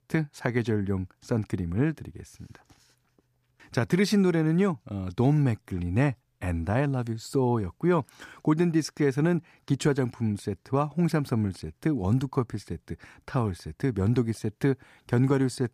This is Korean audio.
사계절용 선 크림을 드리겠습니다. 자 들으신 노래는요, 돈 어, 맥클린의. And I Love 였고요. 골든디스크에서는 기초화장품 세트와 홍삼선물 세트, 원두커피 세트, 타월 세트, 면도기 세트, 견과류